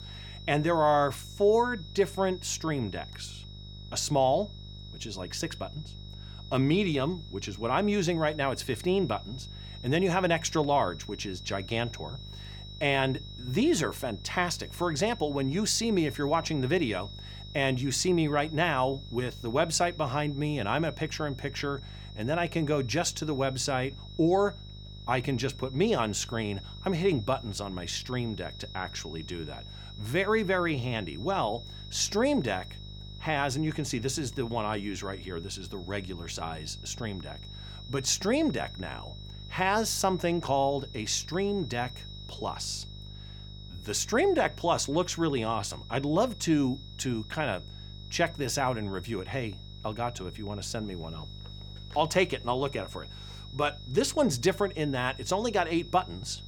And there are four different Stream Decks a small, which is like six buttons, a medium, which is what I'm using right now, it's 15 buttons. And then you have an extra large, which is Gigantor. And these are fantastic. For example, when you see me, if you're watching the video and you see me right now with the website behind me and I'm a picture in picture, and then I can go just to the website or I can just put me on screen, I'm hitting buttons on my Stream Deck to actually do that. Very, very handy. Well, Stream Deck has, and you can see this is the one I use right here. This is the regular size Stream Deck. But Stream Deck now has something called a Stream Deck. Plus. The Stream Deck Plus looks really awesome. I'd love to, to kind of check this out and review it. Hey, Elgato, if you want to send me one, I'll, I'll take it and I'll look at it for you. But this one's different in that it's only got eight buttons,